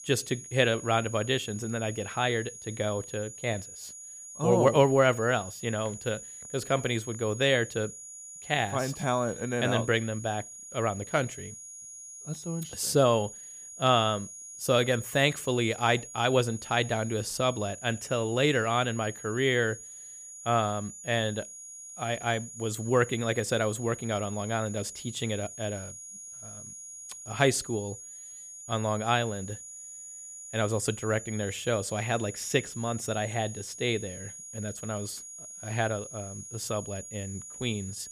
just to hit a round of auditions, and then I'd get hired to go to Kansas oh. or or wherever else, you know, to because companies would go there to cast, find talent, and then, and then bring them back around the country that's so interesting so um, so again thankfully I I wasn't tied down to a sublet until later on in my career um, and I I was working like I said I was working out on Long Island I was teaching at a at a, um, a high school on Long Island and I was also directing their show so I had like six months that I had to stay there and that's when I was I had a um, a sublet in Queens